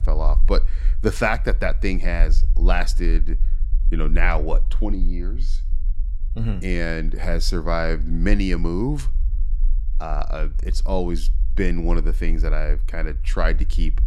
fell off but the fact that that thing has lasted you know now what 20 years mm-hmm. and has survived many a move uh, it's always been one of the things that i've kind of tried to keep